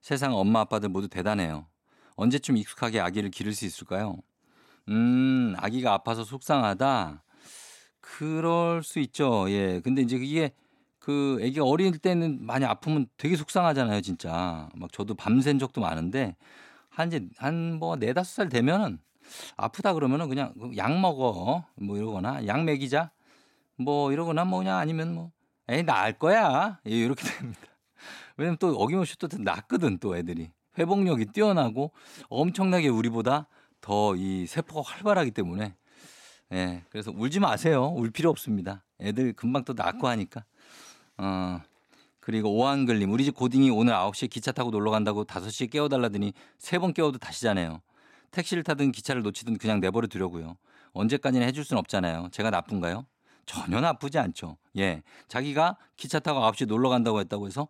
세상 엄마 아빠들 모두 대단해요. 언제쯤 익숙하게 아기를 기를 수 있을까요? 음, 아기가 아파서 속상하다? 그럴 수 있죠. 예. 근데 이제 그게 그 아기가 어릴 때는 많이 아프면 되게 속상하잖아요. 진짜. 막 저도 밤샌 적도 많은데 한 이제 한뭐 네다섯 살 되면은 아프다 그러면은 그냥 약 먹어. 뭐 이러거나, 약 먹이자. 뭐 이러거나 뭐그 아니면 뭐, 에이, 나을 거야. 이렇게 됩니다. 왜냐면 또 어김없이 또 낫거든 또 애들이. 회복력이 뛰어나고 엄청나게 우리보다 더이 세포가 활발하기 때문에. 예, 그래서 울지 마세요. 울 필요 없습니다. 애들 금방 또 낫고 하니까. 어, 그리고 오한글림. 우리 집 고딩이 오늘 9시에 기차 타고 놀러 간다고 5시에 깨워달라더니 세번 깨워도 다시 자네요 택시를 타든 기차를 놓치든 그냥 내버려 두려고요. 언제까지나 해줄 수는 없잖아요. 제가 나쁜가요? 전혀 나쁘지 않죠. 예. 자기가 기차 타고 9시 에 놀러 간다고 했다고 해서